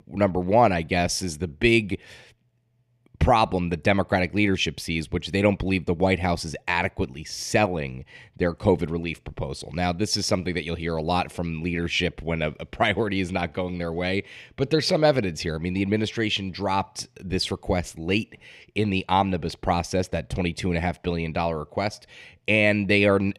Number one, I guess, is the big problem that Democratic leadership sees, which they don't believe the White House is adequately selling their COVID relief proposal. Now, this is something that you'll hear a lot from leadership when a, a priority is not going their way, but there's some evidence here. I mean, the administration dropped this request late in the omnibus process, that $22.5 billion request, and they are